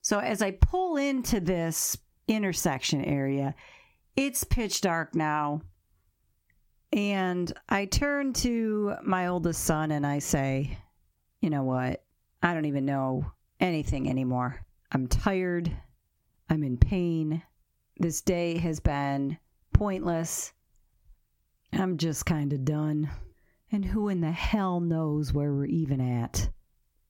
So as I pull into this intersection area, it's pitch dark now. And I turn to my oldest son and I say, you know what? I don't even know anything anymore. I'm tired. I'm in pain. This day has been pointless. I'm just kind of done. And who in the hell knows where we're even at?